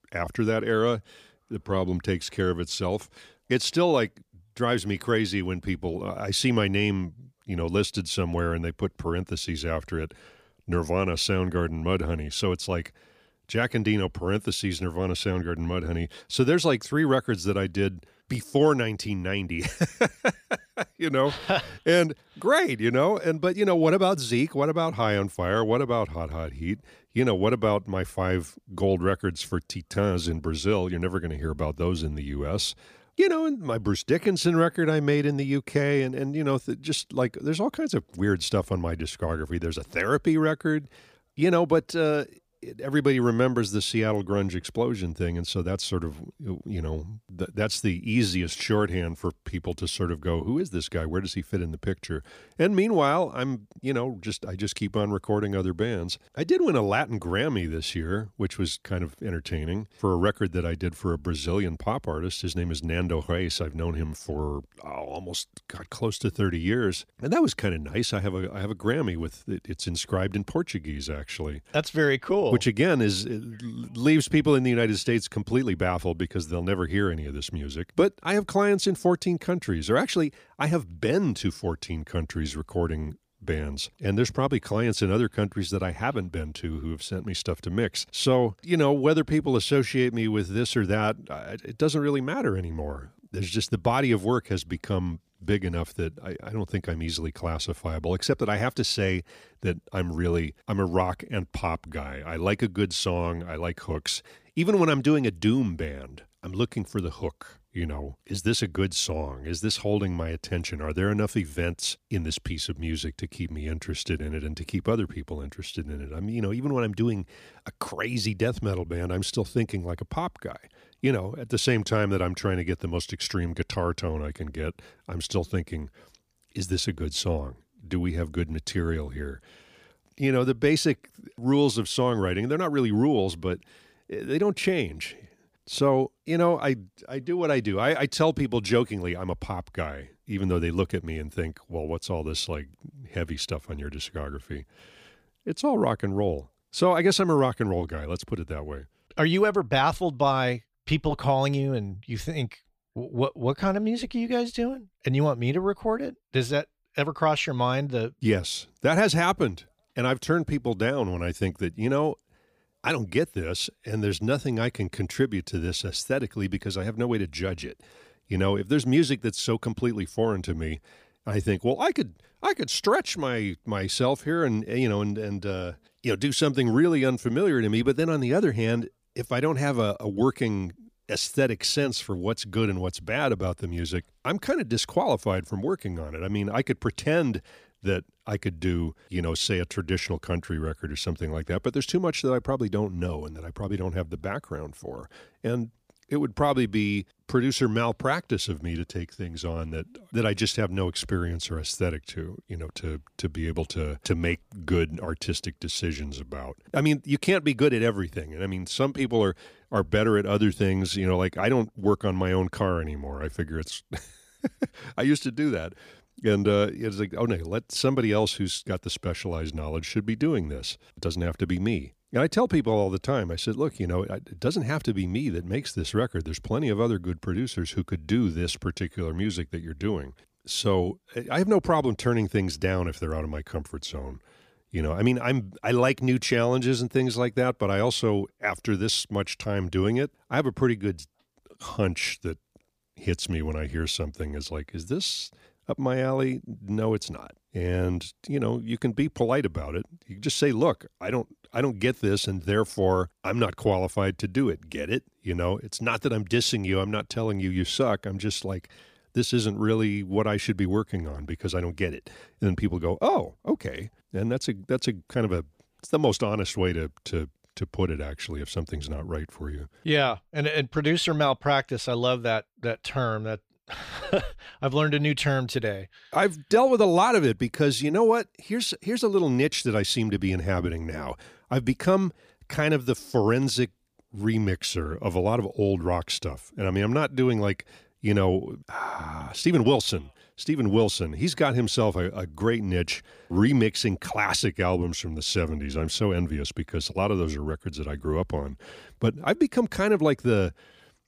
after that era, the problem takes care of itself. It still like drives me crazy when people uh, I see my name, you know, listed somewhere and they put parentheses after it Nirvana Soundgarden Honey so it's like Jack and Dino, parentheses Nirvana Soundgarden Honey so there's like three records that I did before 1990 you know and great you know and but you know what about Zeke what about High on Fire what about Hot Hot Heat you know what about my five gold records for Titans in Brazil you're never going to hear about those in the US you know, and my Bruce Dickinson record I made in the UK, and, and you know, th- just like there's all kinds of weird stuff on my discography. There's a therapy record, you know, but, uh, Everybody remembers the Seattle grunge explosion thing. And so that's sort of, you know, that's the easiest shorthand for people to sort of go, who is this guy? Where does he fit in the picture? And meanwhile, I'm, you know, just, I just keep on recording other bands. I did win a Latin Grammy this year, which was kind of entertaining for a record that I did for a Brazilian pop artist. His name is Nando Reis. I've known him for oh, almost got close to 30 years. And that was kind of nice. I have a, I have a Grammy with, it, it's inscribed in Portuguese, actually. That's very cool which again is leaves people in the United States completely baffled because they'll never hear any of this music but I have clients in 14 countries or actually I have been to 14 countries recording bands and there's probably clients in other countries that I haven't been to who have sent me stuff to mix so you know whether people associate me with this or that it doesn't really matter anymore there's just the body of work has become big enough that I, I don't think I'm easily classifiable except that I have to say that I'm really I'm a rock and pop guy I like a good song I like hooks even when I'm doing a doom band I'm looking for the hook you know is this a good song is this holding my attention are there enough events in this piece of music to keep me interested in it and to keep other people interested in it I mean you know even when I'm doing a crazy death metal band I'm still thinking like a pop guy. You know, at the same time that I'm trying to get the most extreme guitar tone I can get, I'm still thinking, is this a good song? Do we have good material here? You know, the basic rules of songwriting, they're not really rules, but they don't change. So, you know, I, I do what I do. I, I tell people jokingly, I'm a pop guy, even though they look at me and think, well, what's all this like heavy stuff on your discography? It's all rock and roll. So I guess I'm a rock and roll guy. Let's put it that way. Are you ever baffled by. People calling you, and you think, w- "What what kind of music are you guys doing?" And you want me to record it? Does that ever cross your mind? that yes, that has happened, and I've turned people down when I think that you know, I don't get this, and there's nothing I can contribute to this aesthetically because I have no way to judge it. You know, if there's music that's so completely foreign to me, I think, well, I could I could stretch my myself here, and you know, and and uh, you know, do something really unfamiliar to me. But then on the other hand. If I don't have a, a working aesthetic sense for what's good and what's bad about the music, I'm kind of disqualified from working on it. I mean, I could pretend that I could do, you know, say a traditional country record or something like that, but there's too much that I probably don't know and that I probably don't have the background for. And it would probably be producer malpractice of me to take things on that, that I just have no experience or aesthetic to, you know, to, to be able to, to make good artistic decisions about. I mean, you can't be good at everything. And I mean, some people are, are better at other things, you know, like I don't work on my own car anymore. I figure it's, I used to do that. And uh, it's like, oh, okay, no, let somebody else who's got the specialized knowledge should be doing this. It doesn't have to be me. And I tell people all the time I said look you know it doesn't have to be me that makes this record there's plenty of other good producers who could do this particular music that you're doing so I have no problem turning things down if they're out of my comfort zone you know I mean I'm I like new challenges and things like that but I also after this much time doing it I have a pretty good hunch that hits me when I hear something is like is this up my alley no it's not and you know you can be polite about it you just say look i don't i don't get this and therefore i'm not qualified to do it get it you know it's not that i'm dissing you i'm not telling you you suck i'm just like this isn't really what i should be working on because i don't get it and then people go oh okay and that's a that's a kind of a it's the most honest way to to to put it actually if something's not right for you yeah and and producer malpractice i love that that term that I've learned a new term today. I've dealt with a lot of it because you know what? Here's here's a little niche that I seem to be inhabiting now. I've become kind of the forensic remixer of a lot of old rock stuff, and I mean, I'm not doing like you know ah, Stephen Wilson. Stephen Wilson, he's got himself a, a great niche remixing classic albums from the '70s. I'm so envious because a lot of those are records that I grew up on. But I've become kind of like the